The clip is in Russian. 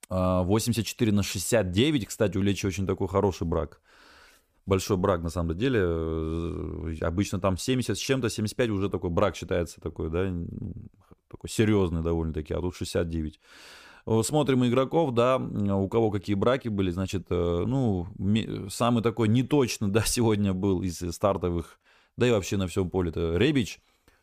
84 на 69. Кстати, у Лечи очень такой хороший брак. Большой брак на самом деле, обычно там 70 с чем-то, 75 уже такой брак считается такой, да, такой серьезный довольно-таки, а тут 69. Смотрим игроков, да, у кого какие браки были, значит, ну, самый такой неточный, да, сегодня был из стартовых, да и вообще на всем поле это Ребич.